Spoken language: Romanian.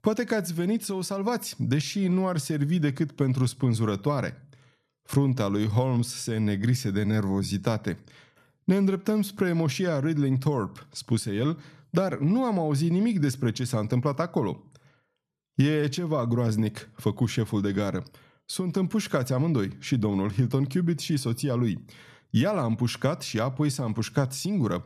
Poate că ați venit să o salvați, deși nu ar servi decât pentru spânzurătoare. Frunta lui Holmes se negrise de nervozitate. Ne îndreptăm spre moșia Ridling Thorpe, spuse el, dar nu am auzit nimic despre ce s-a întâmplat acolo. E ceva groaznic, făcu șeful de gară. Sunt împușcați amândoi, și domnul Hilton Cubit și soția lui. Ea l-a împușcat și apoi s-a împușcat singură,